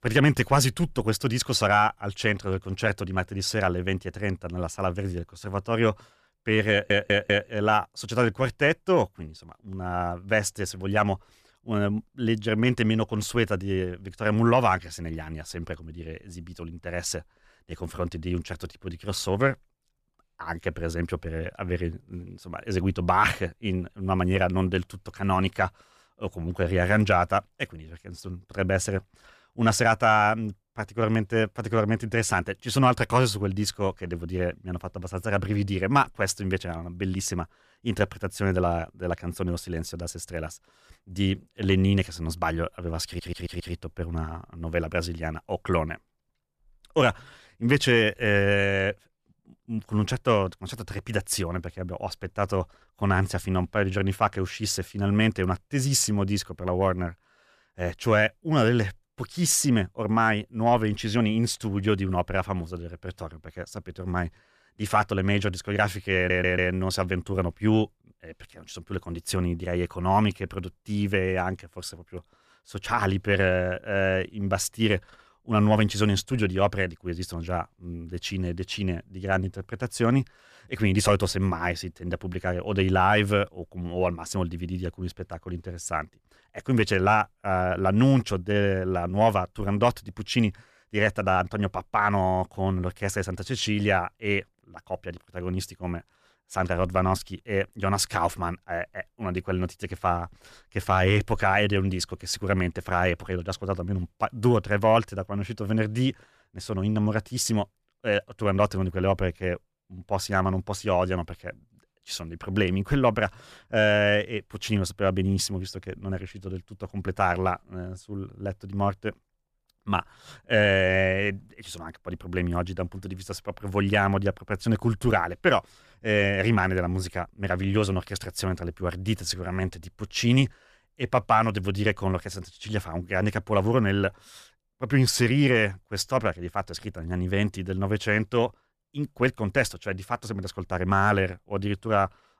praticamente quasi tutto questo disco sarà al centro del concerto di martedì sera alle 20.30 nella Sala Verdi del Conservatorio per eh, la Società del Quartetto, quindi insomma, una veste, se vogliamo. Una leggermente meno consueta di Victoria Mullova, anche se negli anni ha sempre, come dire, esibito l'interesse nei confronti di un certo tipo di crossover. Anche, per esempio, per avere insomma, eseguito Bach in una maniera non del tutto canonica o comunque riarrangiata, e quindi perché, insomma, potrebbe essere una serata. Mh, Particolarmente, particolarmente interessante. Ci sono altre cose su quel disco che devo dire mi hanno fatto abbastanza rabbrividire, ma questa invece è una bellissima interpretazione della, della canzone Lo Silenzio da Seestrellas di Lennine, che se non sbaglio aveva scritto per una novella brasiliana, O clone. Ora invece eh, un, con una certa un certo trepidazione, perché abbiamo, ho aspettato con ansia fino a un paio di giorni fa che uscisse finalmente un attesissimo disco per la Warner, eh, cioè una delle Pochissime ormai nuove incisioni in studio di un'opera famosa del repertorio, perché sapete ormai di fatto le major discografiche non si avventurano più eh, perché non ci sono più le condizioni, direi, economiche, produttive e anche forse proprio sociali per eh, eh, imbastire. Una nuova incisione in studio di opere di cui esistono già mh, decine e decine di grandi interpretazioni e quindi di solito, semmai, si tende a pubblicare o dei live o, com- o al massimo il DVD di alcuni spettacoli interessanti. Ecco invece la, uh, l'annuncio della nuova Tourandot di Puccini diretta da Antonio Pappano con l'orchestra di Santa Cecilia e la coppia di protagonisti come. Sandra Rodvanowski e Jonas Kaufman eh, è una di quelle notizie che fa, che fa epoca ed è un disco che sicuramente fra epoca io l'ho già ascoltato almeno un pa- due o tre volte da quando è uscito venerdì, ne sono innamoratissimo, ho eh, trovato una di quelle opere che un po' si amano, un po' si odiano perché ci sono dei problemi in quell'opera eh, e Puccini lo sapeva benissimo visto che non è riuscito del tutto a completarla eh, sul letto di morte ma eh, e ci sono anche un po' di problemi oggi da un punto di vista se proprio vogliamo di appropriazione culturale però eh, rimane della musica meravigliosa un'orchestrazione tra le più ardite sicuramente di Puccini e Papano, devo dire con l'orchestra di Sicilia fa un grande capolavoro nel proprio inserire quest'opera che di fatto è scritta negli anni venti del novecento in quel contesto cioè di fatto sembra di ascoltare Mahler o addirittura